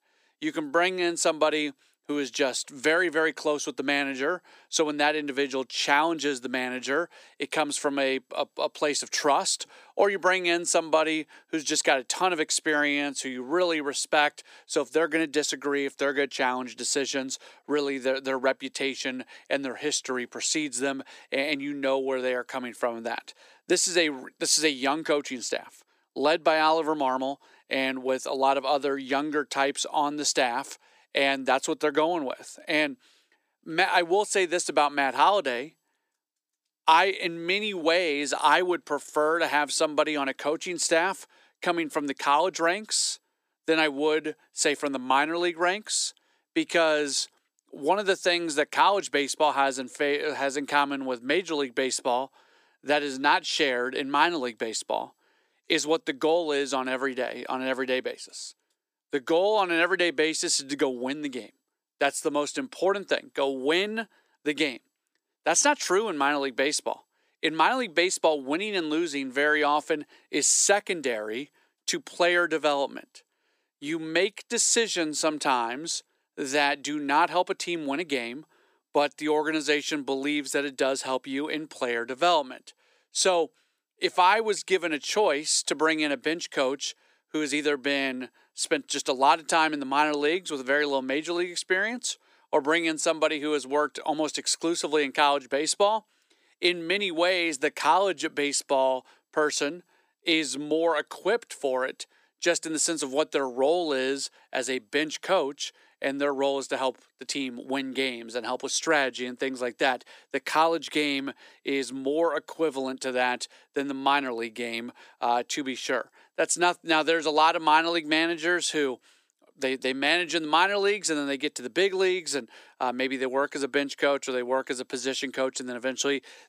you can bring in somebody who is just very very close with the manager so when that individual challenges the manager it comes from a, a, a place of trust or you bring in somebody who's just got a ton of experience who you really respect so if they're going to disagree if they're going to challenge decisions really their, their reputation and their history precedes them and you know where they are coming from in that this is a this is a young coaching staff led by oliver marmel and with a lot of other younger types on the staff and that's what they're going with. And Matt, I will say this about Matt Holiday, I in many ways I would prefer to have somebody on a coaching staff coming from the college ranks than I would say from the minor league ranks because one of the things that college baseball has in fa- has in common with major league baseball that is not shared in minor league baseball is what the goal is on every day on an everyday basis. The goal on an everyday basis is to go win the game. That's the most important thing. Go win the game. That's not true in minor league baseball. In minor league baseball, winning and losing very often is secondary to player development. You make decisions sometimes that do not help a team win a game, but the organization believes that it does help you in player development. So if I was given a choice to bring in a bench coach who has either been Spent just a lot of time in the minor leagues with very little major league experience, or bring in somebody who has worked almost exclusively in college baseball. In many ways, the college baseball person is more equipped for it, just in the sense of what their role is as a bench coach, and their role is to help the team win games and help with strategy and things like that. The college game is more equivalent to that than the minor league game, uh, to be sure. That's not, now there's a lot of minor league managers who they, they manage in the minor leagues and then they get to the big leagues and uh, maybe they work as a bench coach or they work as a position coach and then eventually